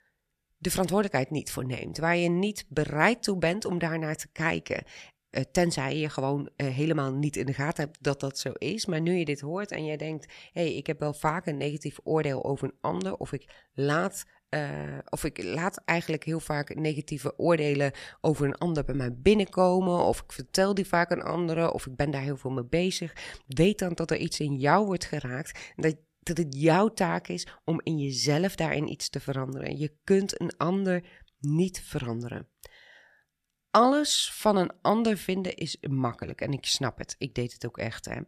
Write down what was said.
de verantwoordelijkheid niet voorneemt, waar je niet bereid toe bent om daarnaar te kijken, uh, tenzij je gewoon uh, helemaal niet in de gaten hebt dat dat zo is, maar nu je dit hoort en je denkt, hé, hey, ik heb wel vaak een negatief oordeel over een ander, of ik, laat, uh, of ik laat eigenlijk heel vaak negatieve oordelen over een ander bij mij binnenkomen, of ik vertel die vaak een anderen, of ik ben daar heel veel mee bezig, weet dan dat er iets in jou wordt geraakt Dat dat het jouw taak is om in jezelf daarin iets te veranderen. Je kunt een ander niet veranderen. Alles van een ander vinden is makkelijk. En ik snap het. Ik deed het ook echt. Hè? Uh,